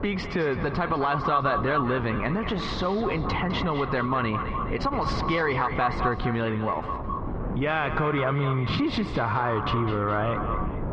to the type of lifestyle that they're living, and they're just so intentional with their money. It's almost scary how fast they're accumulating wealth. Yeah, Cody, I mean, she's just a high achiever, right?